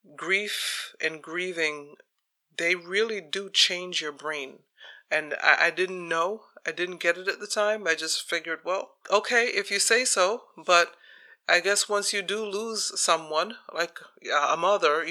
grief and grieving, they really do change your brain. And I didn't know. I didn't get it at the time. I just figured, well, okay, if you say so. But I guess once you do lose someone like a mother,